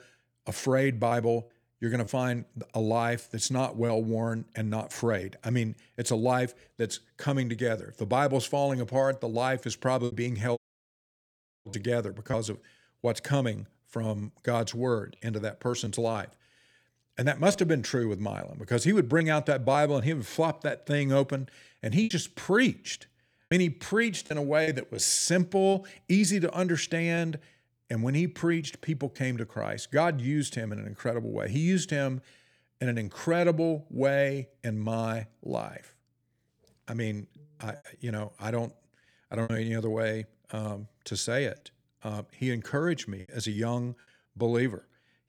a frayed Bible, you're going to find a life that's not well worn and not frayed. I mean, it's a life that's coming together. If the Bible's falling apart, the life is probably being held together because of what's coming from God's Word into that person's life. And that must have been true with Mylan, because he would bring out that Bible and he would flop that thing open, and he just preached. I mean, he preached in a way that was simple, easy to understand, and when he preached, people came to Christ. God used him in an incredible way. He used him in an incredible way in my life. I mean, I you know, I don't, I don't know any other way um, to say it. Uh, he encouraged me as a young believer.